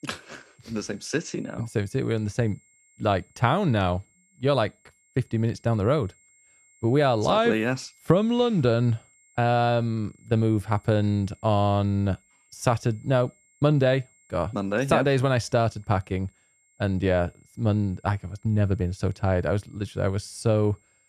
in the same city now. Same city. We're in the same like town now. You're like fifty minutes down the road, but we are exactly, live yes. from London. Um, the move happened on Saturday. No, Monday. God, Monday. Saturday yep. is when I started packing, and yeah, Monday. I was never been so tired. I was literally. I was so